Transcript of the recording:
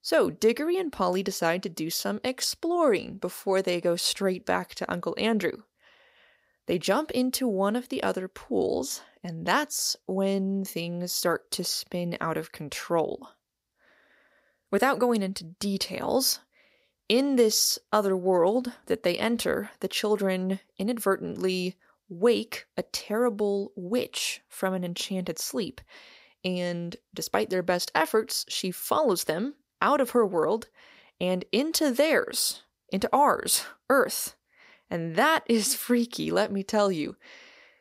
So Diggory and Polly decide to do some exploring before they go straight back to Uncle Andrew. They jump into one of the other pools, and that's when things start to spin out of control. Without going into details, in this other world that they enter, the children inadvertently wake a terrible witch from an enchanted sleep, and despite their best efforts, she follows them out of her world and into theirs, into ours, Earth. And that is freaky, let me tell you.